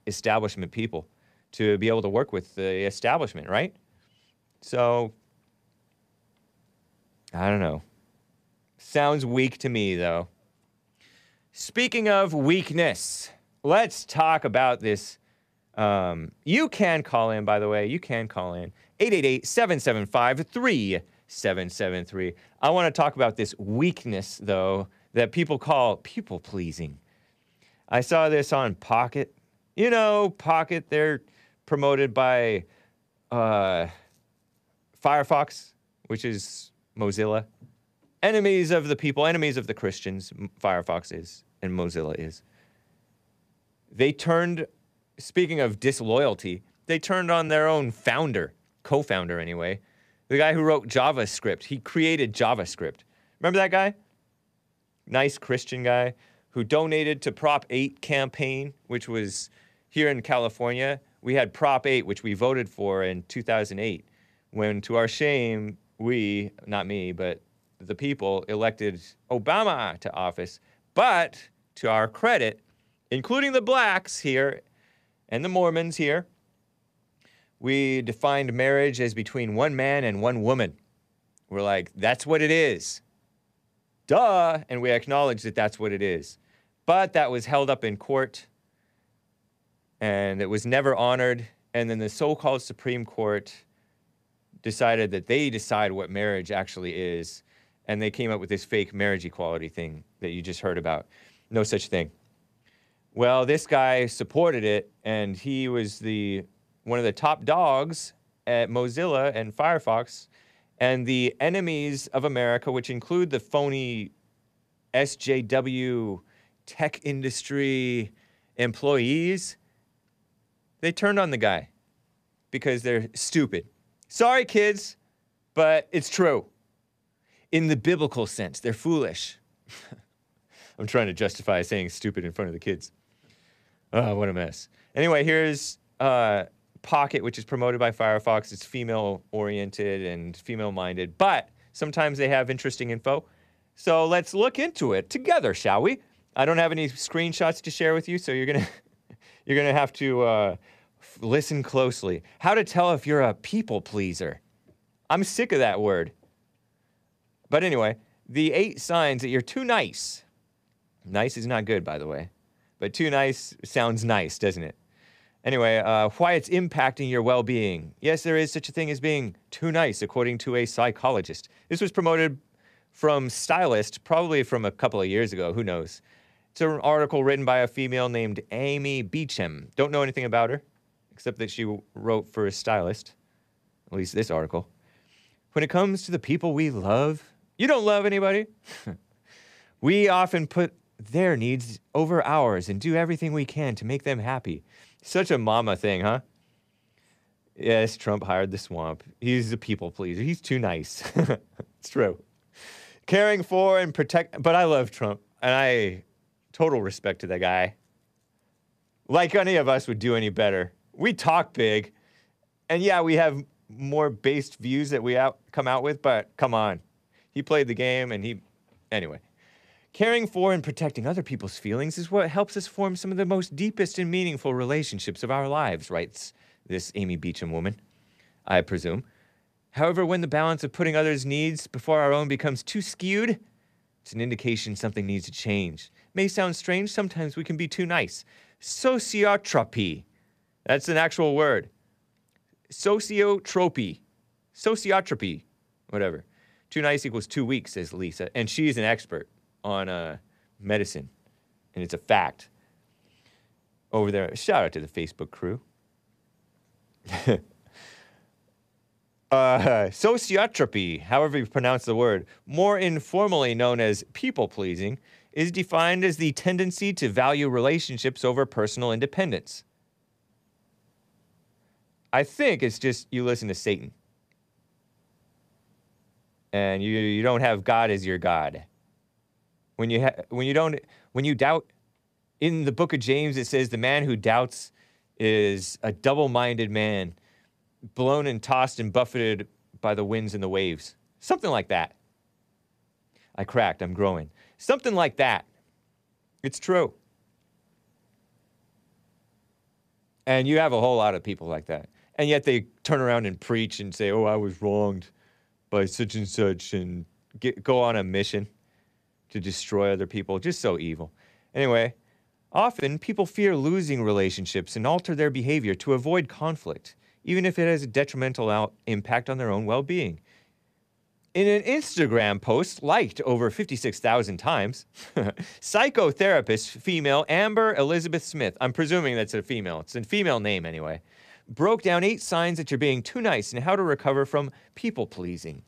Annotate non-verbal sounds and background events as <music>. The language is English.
establishment people to be able to work with the establishment, right? So, I don't know. Sounds weak to me, though. Speaking of weakness, let's talk about this. Um, you can call in, by the way. You can call in 888 775 3773. I want to talk about this weakness, though, that people call people pleasing. I saw this on Pocket. You know, Pocket, they're promoted by uh, Firefox, which is Mozilla. Enemies of the people, enemies of the Christians, Firefox is, and Mozilla is. They turned, speaking of disloyalty, they turned on their own founder, co founder anyway, the guy who wrote JavaScript. He created JavaScript. Remember that guy? Nice Christian guy who donated to Prop 8 campaign which was here in California. We had Prop 8 which we voted for in 2008 when to our shame we not me but the people elected Obama to office but to our credit including the blacks here and the mormons here we defined marriage as between one man and one woman. We're like that's what it is. Duh and we acknowledge that that's what it is. But that was held up in court and it was never honored. And then the so called Supreme Court decided that they decide what marriage actually is. And they came up with this fake marriage equality thing that you just heard about. No such thing. Well, this guy supported it and he was the, one of the top dogs at Mozilla and Firefox and the enemies of America, which include the phony SJW tech industry employees they turned on the guy because they're stupid. Sorry kids, but it's true. In the biblical sense, they're foolish. <laughs> I'm trying to justify saying stupid in front of the kids. Oh, what a mess. Anyway, here's uh pocket which is promoted by Firefox. It's female oriented and female minded, but sometimes they have interesting info. So let's look into it together, shall we? I don't have any screenshots to share with you, so you're gonna, you're gonna have to uh, f- listen closely. How to tell if you're a people pleaser? I'm sick of that word. But anyway, the eight signs that you're too nice. Nice is not good, by the way, but too nice sounds nice, doesn't it? Anyway, uh, why it's impacting your well being. Yes, there is such a thing as being too nice, according to a psychologist. This was promoted. From Stylist, probably from a couple of years ago, who knows? It's an article written by a female named Amy Beecham. Don't know anything about her, except that she wrote for a stylist, at least this article. When it comes to the people we love, you don't love anybody. <laughs> we often put their needs over ours and do everything we can to make them happy. Such a mama thing, huh? Yes, Trump hired the swamp. He's a people pleaser, he's too nice. <laughs> it's true. Caring for and protect, but I love Trump, and I total respect to that guy. Like any of us would do any better. We talk big, and yeah, we have more based views that we out, come out with, but come on. He played the game, and he, anyway. Caring for and protecting other people's feelings is what helps us form some of the most deepest and meaningful relationships of our lives, writes this Amy Beecham woman, I presume. However, when the balance of putting others' needs before our own becomes too skewed, it's an indication something needs to change. It may sound strange, sometimes we can be too nice. Sociotropy. That's an actual word. Sociotropy. Sociotropy. Whatever. Too nice equals two weeks, says Lisa. And she's an expert on uh, medicine, and it's a fact. Over there, shout out to the Facebook crew. <laughs> Uh, sociotropy, however you pronounce the word, more informally known as people pleasing, is defined as the tendency to value relationships over personal independence. I think it's just you listen to Satan and you, you don't have God as your God. When you, ha- when, you don't, when you doubt, in the book of James, it says the man who doubts is a double minded man. Blown and tossed and buffeted by the winds and the waves. Something like that. I cracked, I'm growing. Something like that. It's true. And you have a whole lot of people like that. And yet they turn around and preach and say, oh, I was wronged by such and such and get, go on a mission to destroy other people. Just so evil. Anyway, often people fear losing relationships and alter their behavior to avoid conflict. Even if it has a detrimental out- impact on their own well being. In an Instagram post, liked over 56,000 times, <laughs> psychotherapist female Amber Elizabeth Smith, I'm presuming that's a female, it's a female name anyway, broke down eight signs that you're being too nice and how to recover from people pleasing.